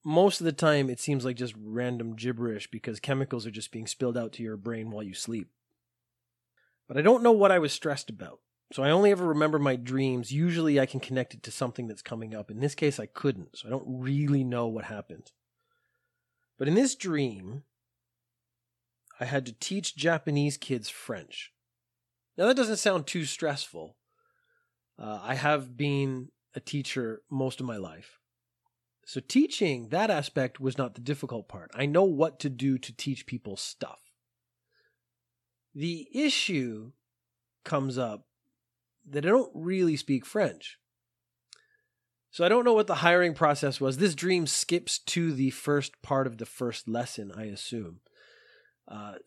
most of the time it seems like just random gibberish because chemicals are just being spilled out to your brain while you sleep. But I don't know what I was stressed about, so I only ever remember my dreams. Usually I can connect it to something that's coming up. In this case, I couldn't, so I don't really know what happened. But in this dream, I had to teach Japanese kids French. Now, that doesn't sound too stressful. Uh, I have been a teacher most of my life. So, teaching that aspect was not the difficult part. I know what to do to teach people stuff. The issue comes up that I don't really speak French. So, I don't know what the hiring process was. This dream skips to the first part of the first lesson, I assume. Uh,